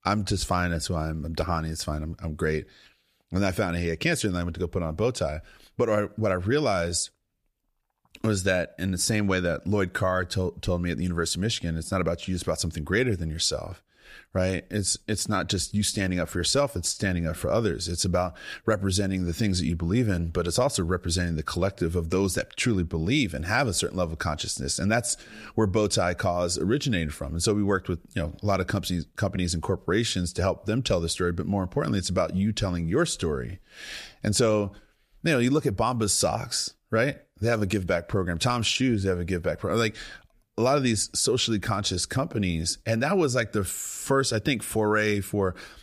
I'm just fine That's who I'm. I'm Dahani. It's fine. I'm, I'm great. And then I found out he had cancer, and then I went to go put on a bow tie. But I, what I realized. Was that in the same way that Lloyd Carr told, told me at the University of Michigan, it's not about you. It's about something greater than yourself, right? It's, it's not just you standing up for yourself. It's standing up for others. It's about representing the things that you believe in, but it's also representing the collective of those that truly believe and have a certain level of consciousness. And that's where Bowtie Cause originated from. And so we worked with, you know, a lot of companies, companies and corporations to help them tell the story. But more importantly, it's about you telling your story. And so, you know, you look at Bamba's socks, right? they have a give back program. Tom's Shoes they have a give back program. Like a lot of these socially conscious companies and that was like the first I think foray for